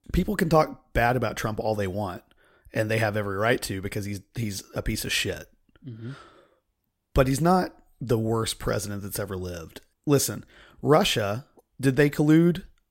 people can talk bad about Trump all they want, and they have every right to because he's he's a piece of shit. Mm-hmm. But he's not the worst president that's ever lived. Listen, Russia did they collude?